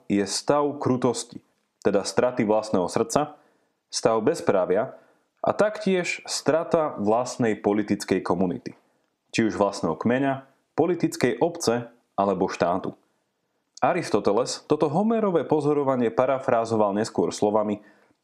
je stav krutosti, teda straty vlastného srdca, stav bezprávia, a taktiež strata vlastnej politickej komunity. Či už vlastného kmeňa, politickej obce alebo štátu. Aristoteles toto homerové pozorovanie parafrázoval neskôr slovami,